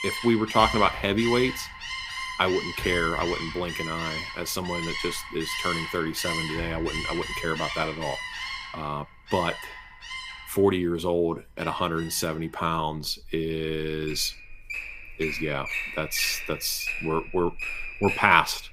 if we were talking about heavyweights. I wouldn't care. I wouldn't blink an eye. As someone that just is turning 37 today, I wouldn't. I wouldn't care about that at all. Uh, but 40 years old at 170 pounds is is yeah. That's that's we're we're we're past